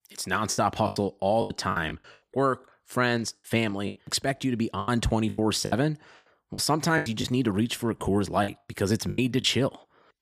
It's nonstop hustle all the time. Work, friends, family expect you to be on 24 7. Well, sometimes you just need to reach for a Coors Light because it's made to chill.